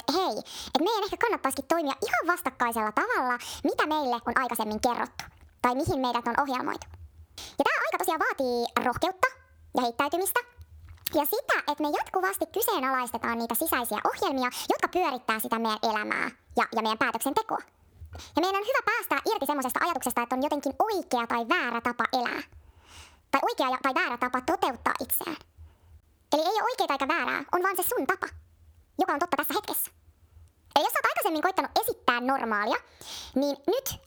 hei, että meidän ehkä kannattaisikin toimia ihan vastakkaisella tavalla, mitä meille on aikaisemmin kerrottu tai mihin meidät on ohjelmoitu. Ja tämä aika tosiaan vaatii rohkeutta ja heittäytymistä, ja sitä, että me jatkuvasti kyseenalaistetaan niitä sisäisiä ohjelmia, jotka pyörittää sitä meidän elämää ja, ja meidän päätöksentekoa. Ja meidän on hyvä päästää irti semmoisesta ajatuksesta, että on jotenkin oikea tai väärä tapa elää. Tai oikea ja, tai väärä tapa toteuttaa itseään. Eli ei ole oikeaa eikä väärää, on vaan se sun tapa. Joka on totta tässä hetkessä. Eli jos sä oot aikaisemmin koittanut esittää normaalia, niin nyt